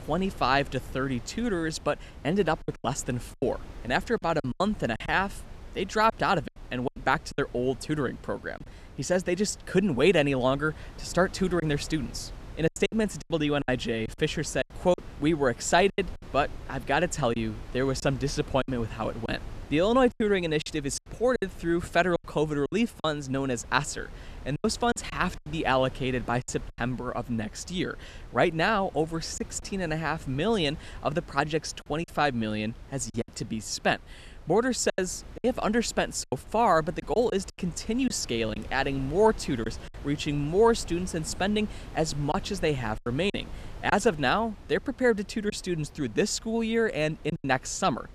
to 30 tutors but ended up with less than 4. And after about a month and a half, they dropped out of it and went back to their old tutoring program. He says they just couldn't wait any longer to start tutoring their students. In a statement to WNIJ, Fisher said, "Quote, we were excited, but I've got to tell you there was some disappointment with how it went." the illinois tutoring initiative is supported through federal covid relief funds known as asser and those funds have to be allocated by september of next year right now over 16.5 million of the project's 25 million has yet to be spent Border says they have underspent so far, but the goal is to continue scaling, adding more tutors, reaching more students, and spending as much as they have remaining. As of now, they're prepared to tutor students through this school year and into next summer.